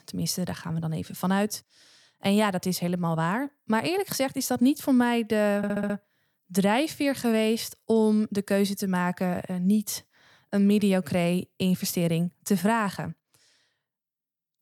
Tenminste, daar gaan we dan even vanuit. En ja, dat is helemaal waar. Maar eerlijk gezegd is dat niet voor mij de drijfveer geweest om de keuze te maken: niet een mediocre investering te vragen.